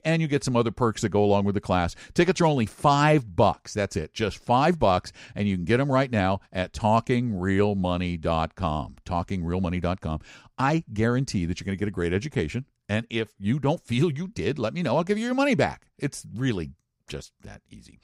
and you get some other perks that go along with the class. Tickets are only five bucks. That's it, just five bucks. And you can get them right now at talkingrealmoney.com. Talkingrealmoney.com. I guarantee that you're going to get a great education. And if you don't feel you did, let me know. I'll give you your money back. It's really just that easy.